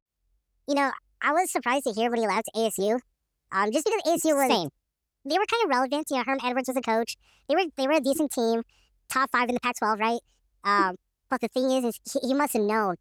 You know, I was surprised to hear when he left ASU, um, just because ASU was same. They were kind of relevant. You know, Herm Edwards was a coach. They were they were a decent team, top five in the Pac-12, right? Um, mm-hmm. But the thing is, is he, he must have known